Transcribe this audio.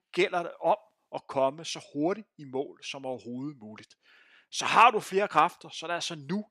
gælder det om at komme så hurtigt i mål som overhovedet muligt. Så har du flere kræfter, så er det altså nu,